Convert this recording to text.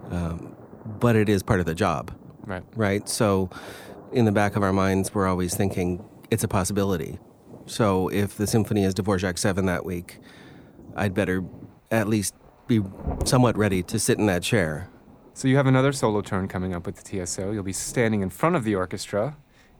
but it is part of the job, right? Right, so. In the back of our minds, we're always thinking it's a possibility. So, if the symphony is Dvorak Seven that week, I'd better at least be somewhat ready to sit in that chair. So, you have another solo turn coming up with the TSO. You'll be standing in front of the orchestra